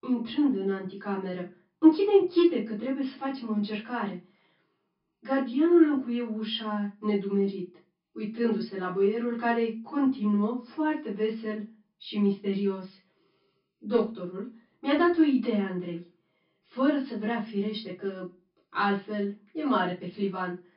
intrând în anticameră. Închide, închide, că trebuie să facem o încercare. Gardianul încuie ușa nedumerit, uitându-se la boierul care continuă foarte vesel și misterios. Doctorul mi-a dat o idee, Andrei. Fără să vrea firește că Alfel, e mare pe hlivan.